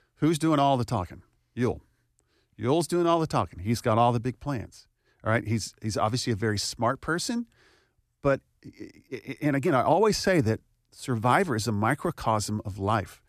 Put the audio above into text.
Who's doing all the talking? Yule. Yul's doing all the talking. He's got all the big plans. All right, he's he's obviously a very smart person, but and again, I always say that Survivor is a microcosm of life.